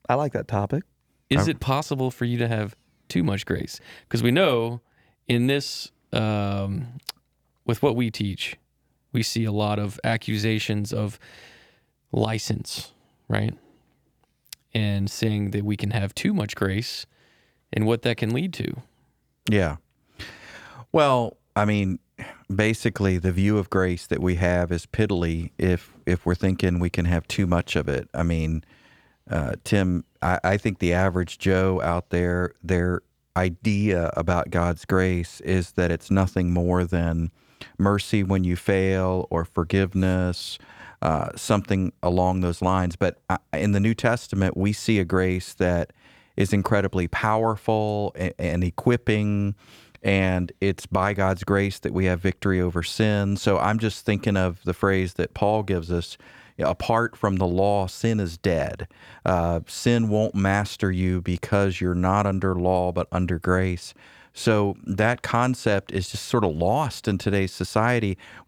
I like that topic. Is I'm... it possible for you to have too much grace? Because we know in this, um, with what we teach, we see a lot of accusations of license, right? And saying that we can have too much grace and what that can lead to. Yeah, well, I mean, basically the view of grace that we have is piddly if if we're thinking we can have too much of it. I mean, uh, Tim, I, I think the average Joe out there, their idea about God's grace is that it's nothing more than, Mercy when you fail, or forgiveness, uh, something along those lines. But in the New Testament, we see a grace that is incredibly powerful and, and equipping, and it's by God's grace that we have victory over sin. So I'm just thinking of the phrase that Paul gives us you know, apart from the law, sin is dead. Uh, sin won't master you because you're not under law but under grace. So that concept is just sort of lost in today's society.